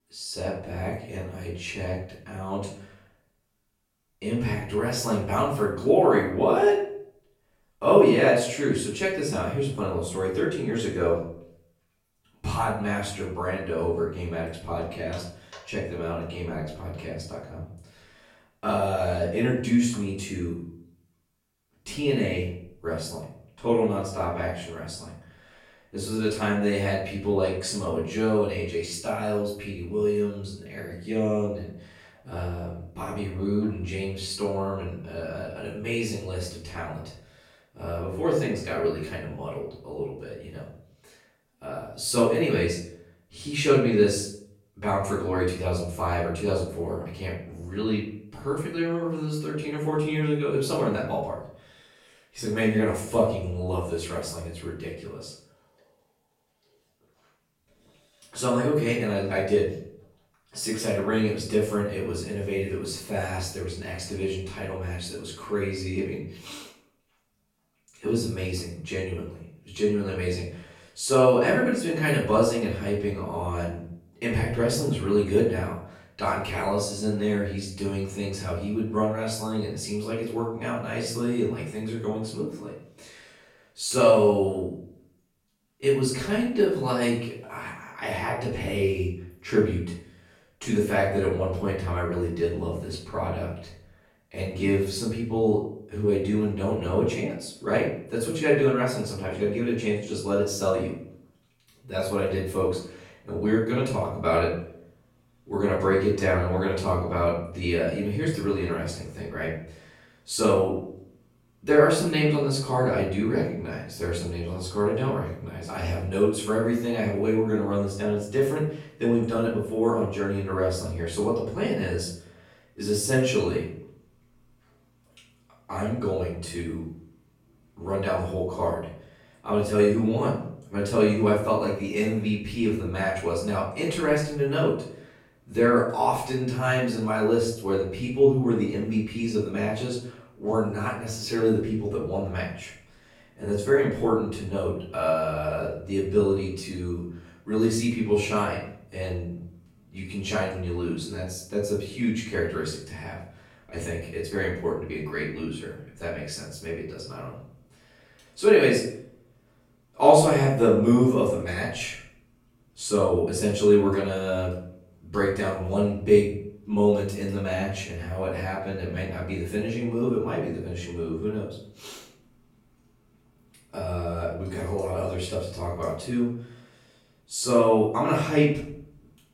sat back and I checked out Impact Wrestling Bound for Glory. What? Oh, yeah, it's true. So, check this out. Here's a funny little story 13 years ago. Podmaster Brando over at Game Addicts Podcast. Check them out at GameAddictsPodcast.com. Uh, introduced me to TNA Wrestling, Total nonstop Action Wrestling. This was at a time they had people like Samoa Joe and AJ Styles, Petey Williams and Eric Young and um, Bobby Roode and James Storm and uh, an amazing list of talent. Uh, before things got really kind of muddled a little bit, you know. Uh, so anyways he showed me this bound for glory 2005 or 2004 i can't really perfectly remember for those 13 or 14 years ago it was somewhere in that ballpark he's like man you're gonna fucking love this wrestling it's ridiculous so i'm like okay and I, I did six-sided ring it was different it was innovative it was fast there was an x division title match that was crazy i mean it was amazing genuinely it was genuinely amazing so everybody's been kind of buzzing and hyping on Impact Wrestling's really good now. Don Callis is in there. He's doing things how he would run wrestling and it seems like it's working out nicely and like things are going smoothly. So it was kind of like I had to pay tribute to the fact that at one point in time I really did love this product and give some people who I do and don't know a chance, right? That's what you got to do in wrestling. Sometimes you got to give it a chance to just let it sell you. That's what I did, folks. And we're going to talk about it. We're going to break it down, and we're going to talk about the. Uh, you know, here's the really interesting thing, right? So, there are some names on this card I do recognize. There are some names on this card I don't recognize. I have notes for everything. I have a way we're going to run this down. It's different than we've done it before on Journey into Wrestling here. So, what the plan is is essentially, I'm going to. Run down the whole card. I'm going to tell you who won. I'm going to tell you who I felt like the MVP of the match was. Now, interesting to note, there are often times in my lists where the people who were the MVPs of the matches were not necessarily the people that won the match. And that's very important to note uh, the ability to really see people shine. And you can shine when you lose. And that's, that's a huge characteristic to have, I think. It's very important to be a great loser, if that makes sense. Maybe it doesn't. I don't know. So, anyways, also, I have the move of the match. So, essentially, we're going to break down one big moment in the match and how it happened. It might not be the finishing move. It might be the finishing move. Who knows? Uh, we've got a whole lot of other stuff to talk about, too. So, I'm going to hype